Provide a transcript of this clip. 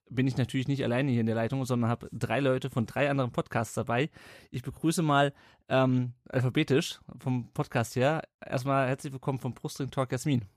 bin ich natürlich nicht alleine hier in der Leitung, sondern habe drei Leute von drei anderen Podcasts dabei. Ich begrüße mal ähm, alphabetisch vom Podcast her. Erstmal herzlich willkommen vom Prostring Talk Jasmin.